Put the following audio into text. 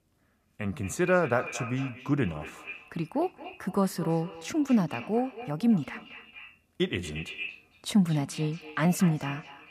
And consider that to be good enough. 그리고 그것으로 충분하다고 여깁니다. It isn't. 충분하지 않습니다.